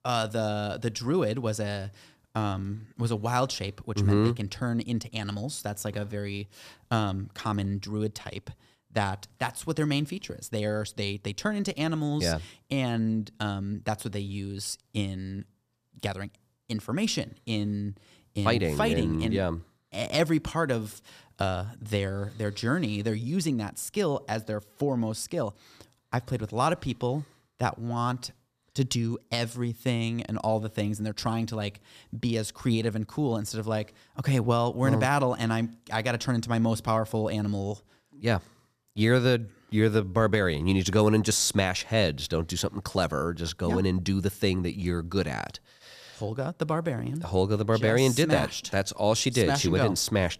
Oh, uh, the the druid was a. Um, was a wild shape, which mm-hmm. meant they can turn into animals that 's like a very um, common druid type that that 's what their main feature is they are, they, they turn into animals yeah. and um, that 's what they use in gathering information in, in fighting, fighting and, in yeah. every part of uh, their their journey they 're using that skill as their foremost skill i 've played with a lot of people that want. To do everything and all the things, and they're trying to like be as creative and cool instead of like, okay, well, we're oh. in a battle, and I'm I got to turn into my most powerful animal. Yeah, you're the you're the barbarian. You need to go in and just smash heads. Don't do something clever. Just go yeah. in and do the thing that you're good at. Holga the barbarian. The Holga the barbarian did smashed. that. That's all she did. Smash she and went go. and